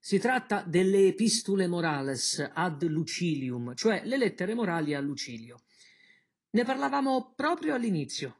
Si tratta delle epistule morales ad lucilium, cioè le lettere morali a lucilio. Ne parlavamo proprio all'inizio,